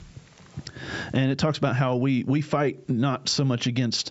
and it talks about how we we fight not so much against